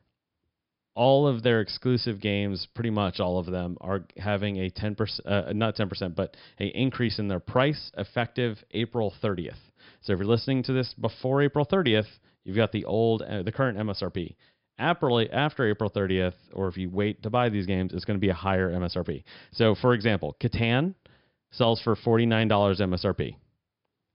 all of their exclusive games, pretty much all of them, are having a ten percent, uh, not ten percent, but a increase in their price effective April thirtieth. So if you're listening to this before April thirtieth, you've got the old, uh, the current MSRP. Apri- after April thirtieth, or if you wait to buy these games, it's going to be a higher MSRP. So for example, Catan sells for $49 msrp